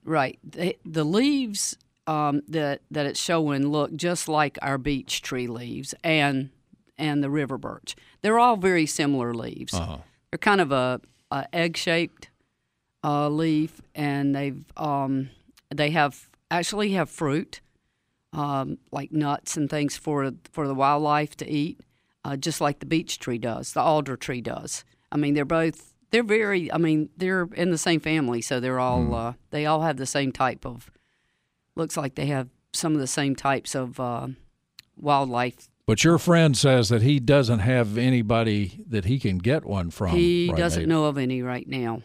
right. The, the leaves um, that that it's showing look just like our beech tree leaves and and the river birch. They're all very similar leaves. Uh-huh. They're kind of a, a egg shaped uh, leaf, and they've um, they have actually have fruit um, like nuts and things for for the wildlife to eat uh, just like the beech tree does the alder tree does I mean they're both they're very I mean they're in the same family so they're all hmm. uh, they all have the same type of looks like they have some of the same types of uh, wildlife but your friend says that he doesn't have anybody that he can get one from he right doesn't later. know of any right now